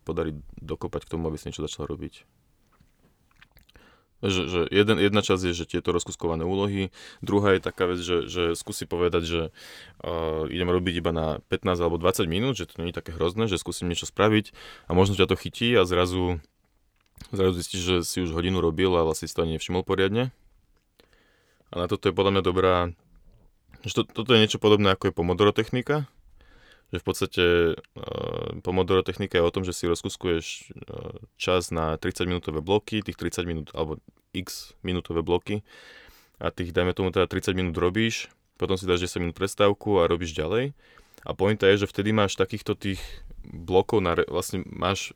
podarí dokopať k tomu, aby si niečo začal robiť. Takže že jedna časť je, že tieto rozkuskované úlohy, druhá je taká vec, že, že skúsi povedať, že uh, idem robiť iba na 15 alebo 20 minút, že to nie je také hrozné, že skúsim niečo spraviť a možno ťa to chytí a zrazu zistíš, zrazu že si už hodinu robil, ale vlastne si to ani nevšimol poriadne. A na toto je podľa mňa dobrá... To, toto je niečo podobné ako je pomodoro technika, že v podstate e, pomodoro technika je o tom, že si rozkuskuješ e, čas na 30 minútové bloky, tých 30 minút alebo x minútové bloky a tých dajme tomu teda 30 minút robíš, potom si dáš 10 minút prestávku a robíš ďalej a pointa je, že vtedy máš takýchto tých blokov na re, vlastne máš